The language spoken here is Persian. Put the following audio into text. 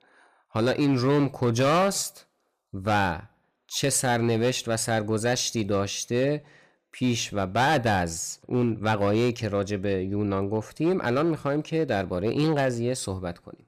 حالا این روم کجاست و چه سرنوشت و سرگذشتی داشته پیش و بعد از اون وقایعی که راجع به یونان گفتیم الان میخوایم که درباره این قضیه صحبت کنیم